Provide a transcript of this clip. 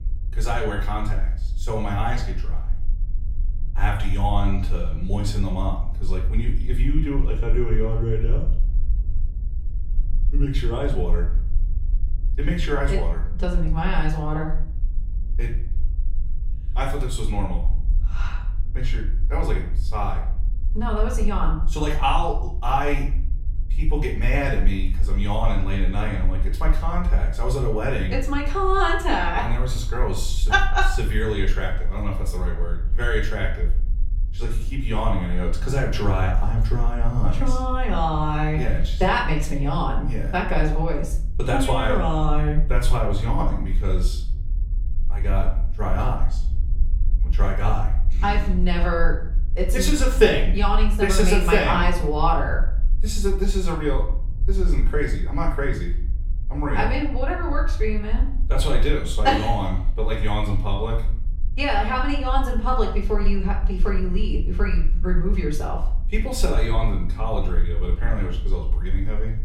Cause I wear contacts, so when my eyes get dry. I have to yawn to moisten them up. Cause like when you, if you do like I do a yawn right now, it makes your eyes water. It makes your eyes it water. It doesn't make my eyes water. It. I thought this was normal. Make sure that was like a sigh. No, that was a yawn. So like I'll I. People get mad at me because I'm yawning late at night and I'm like, it's my contacts. I was at a wedding. It's my contacts. And there was this girl who was se- severely attractive. I don't know if that's the right word. Very attractive. She's like, You keep yawning and I go, It's because I have dry I have dry eyes. Dry eye. Yeah. That makes me yawn. Yeah. That guy's voice. But that's Clear why I, eye. That's why I was yawning because I got dry eyes. I'm a dry guy. I've never it's this is a thing. Yawning's never this made is a my thing. eyes water. This is a this is a real this isn't crazy I'm not crazy I'm real. I mean whatever works for you, man. That's what I do. So I yawn, but like yawns in public. Yeah, how many yawns in public before you ha- before you leave before you remove yourself? People said I yawned in college radio, but apparently it was because I was breathing heavy.